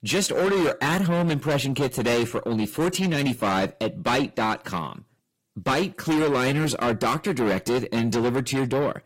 Just order your at home impression kit today for only $14.95 at bite.com. Bite clear liners are doctor directed and delivered to your door.